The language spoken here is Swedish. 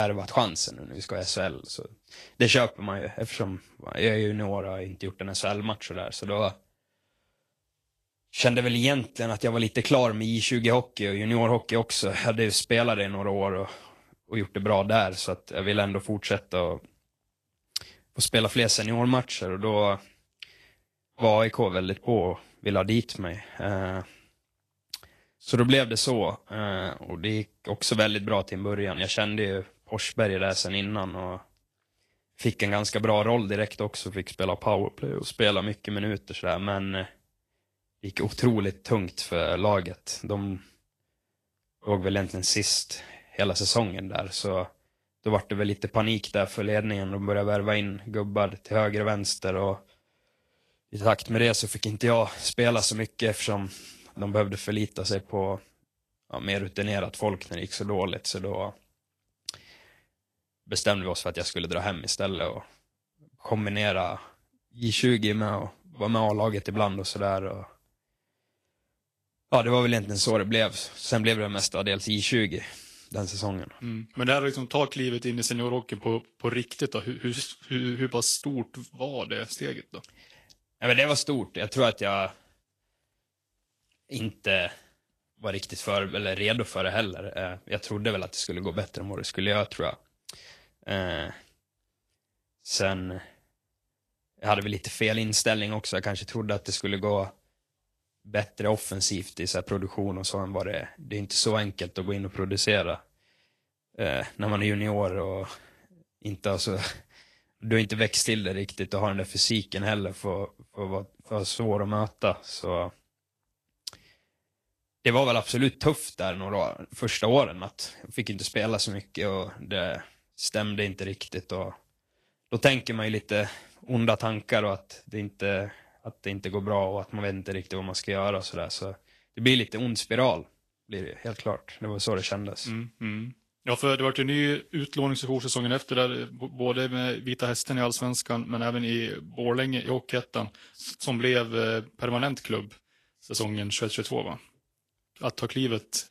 chansen nu när vi ska ha SHL. Så det köper man ju eftersom jag är junior och har inte gjort en sl match där så då kände väl egentligen att jag var lite klar med J20-hockey och juniorhockey också. Jag hade ju spelat i några år och och gjort det bra där, så att jag ville ändå fortsätta och få spela fler seniormatcher. Och då var IK väldigt på och ville ha dit mig. Så då blev det så. Och det gick också väldigt bra till en början. Jag kände ju Porsberg där sen innan. Och fick en ganska bra roll direkt också. Fick spela powerplay och spela mycket minuter sådär. Men det gick otroligt tungt för laget. De låg väl egentligen sist hela säsongen där så då var det väl lite panik där för ledningen de började värva in gubbar till höger och vänster och i takt med det så fick inte jag spela så mycket eftersom de behövde förlita sig på ja, mer rutinerat folk när det gick så dåligt så då bestämde vi oss för att jag skulle dra hem istället och kombinera g 20 med att vara med A-laget ibland och sådär och ja det var väl egentligen så det blev sen blev det mestadels J20 den säsongen. Mm. Men det här att liksom, ta klivet in i seniorrocken på, på riktigt, då. hur, hur, hur, hur stort var det steget? då? Ja, men det var stort, jag tror att jag inte var riktigt för, eller redo för det heller. Jag trodde väl att det skulle gå bättre än vad det skulle göra, tror jag. Sen, jag hade vi lite fel inställning också, jag kanske trodde att det skulle gå bättre offensivt i produktion och så än vad det är. Det är inte så enkelt att gå in och producera eh, när man är junior och inte så... Alltså, du har inte växt till det riktigt och har den där fysiken heller för, för, att, vara, för att vara svår att möta. Så, det var väl absolut tufft där några första åren. Att jag fick inte spela så mycket och det stämde inte riktigt. Och då tänker man ju lite onda tankar och att det inte... Att det inte går bra och att man vet inte riktigt vad man ska göra och Så, där. så det blir lite ond spiral. Blir det, helt klart. Det var så det kändes. Mm, mm. Ja, för det var ju en ny utlåningssäsong efter där. Både med Vita Hästen i Allsvenskan, men även i Borlänge i Hockeyettan. Som blev permanent klubb säsongen 2021- 2022 va? Att ta klivet